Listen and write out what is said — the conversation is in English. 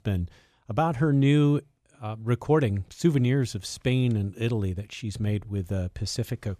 about her new uh, recording, Souvenirs of Spain and Italy, that she's made with the Pacifica